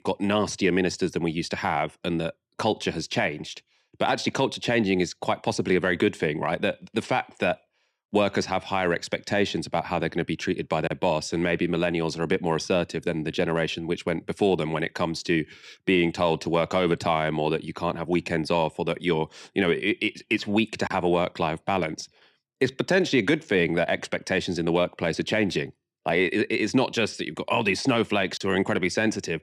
got nastier ministers than we used to have, and that culture has changed. But actually, culture changing is quite possibly a very good thing, right? That the fact that. Workers have higher expectations about how they're going to be treated by their boss, and maybe millennials are a bit more assertive than the generation which went before them when it comes to being told to work overtime or that you can't have weekends off or that you're, you know, it, it, it's weak to have a work life balance. It's potentially a good thing that expectations in the workplace are changing. Like it, it's not just that you've got all oh, these snowflakes who are incredibly